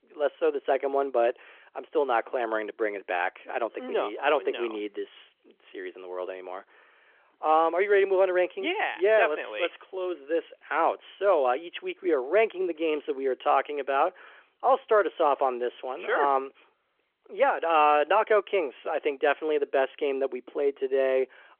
less so the second one, but. I'm still not clamoring to bring it back. I don't think no, we need. I don't think no. we need this series in the world anymore. Um, are you ready to move on to rankings? Yeah, yeah. Definitely. Let's, let's close this out. So uh, each week we are ranking the games that we are talking about. I'll start us off on this one. Sure. Um Yeah, uh, Knockout Kings. I think definitely the best game that we played today.